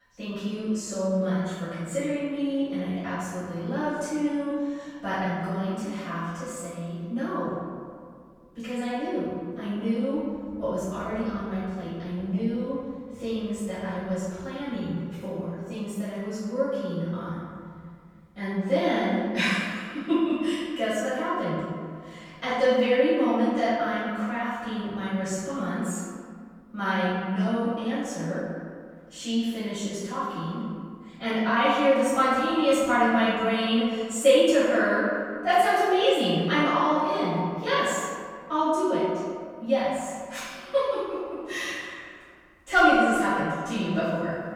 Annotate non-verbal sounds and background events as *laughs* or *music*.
thank you so much for considering me, and I'd absolutely love to, but I'm going to have to say no because I knew. I knew what was already on my plate, I knew things that I was planning for, things that I was working on. And then, *laughs* guess what happened? At the very moment that I'm crafting my response, my no answer, she finishes talking, and I hear the spontaneous part of my brain say to her, That sounds amazing. I'm all in. Yes, I'll do it. Yes. *laughs* Tell me this has happened to you before.